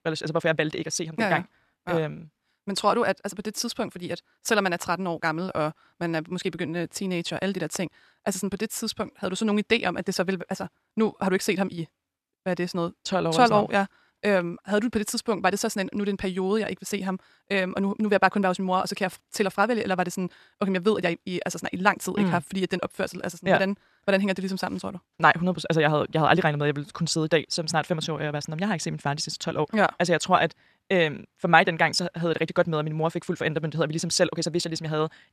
altså hvorfor jeg valgte ikke at se ham den ja, gang. Ja. Um, Men tror du at altså på det tidspunkt fordi at selvom man er 13 år gammel og man er måske begyndende teenager, og alle de der ting, altså sådan på det tidspunkt, havde du så nogen idé om at det så ville altså nu har du ikke set ham i hvad er det, sådan noget? 12 år. 12 år, ja. Øhm, havde du det på det tidspunkt, var det så sådan en, nu er det en periode, jeg ikke vil se ham, øhm, og nu, nu vil jeg bare kun være hos min mor, og så kan jeg f- til og fravælge, eller var det sådan, okay, men jeg ved, at jeg i, i altså sådan, er i lang tid mm. ikke har, fordi at den opførsel, altså sådan, ja. hvordan, hvordan hænger det ligesom sammen, tror du? Nej, 100 Altså, jeg havde, jeg havde aldrig regnet med, at jeg ville kunne sidde i dag, som snart 25 år, og øh, være sådan, om jeg har ikke set min far de sidste 12 år. Ja. Altså, jeg tror, at... Øh, for mig dengang, så havde det rigtig godt med, at min mor fik fuld forændring, men det hedder vi ligesom selv. Okay, så vidste jeg ligesom, at jeg havde